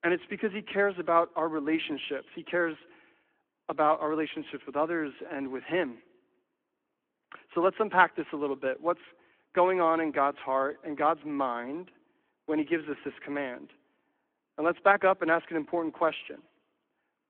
And it's because he cares about our relationships. He cares about our relationships with others and with him. So let's unpack this a little bit. What's going on in God's heart and God's mind when he gives us this command? And let's back up and ask an important question